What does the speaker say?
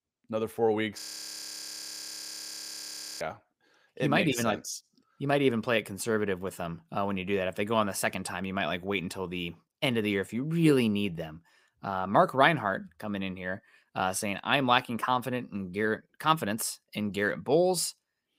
another four weeks. yeah, it, it might even sense. like. You might even play it conservative with them uh, when you do that. If they go on the second time, you might like wait until the end of the year. If you really need them. Uh, Mark Reinhardt coming in here uh, saying I'm lacking confidence in Garrett confidence in Garrett Bowles.